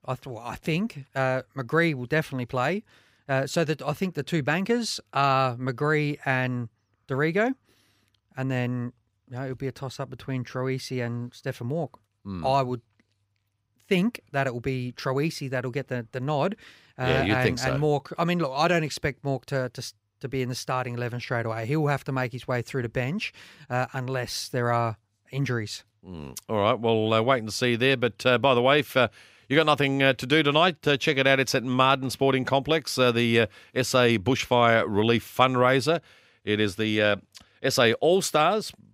Yep, I thought, I think. Uh, McGree will definitely play. Uh, so that I think the two bankers are McGree and Dorigo, and then you know, it'll be a toss up between Troisi and Stefan Walk. Mm. I would think that it will be Troisi that'll get the, the nod. Yeah, you uh, think so. And Mork, I mean, look, I don't expect Mork to to to be in the starting eleven straight away. He will have to make his way through the bench, uh, unless there are injuries. Mm. All right, well, uh, waiting to see you there. But uh, by the way, if uh, you have got nothing uh, to do tonight? Uh, check it out. It's at Marden Sporting Complex, uh, the uh, SA Bushfire Relief Fundraiser. It is the. Uh SA All Stars,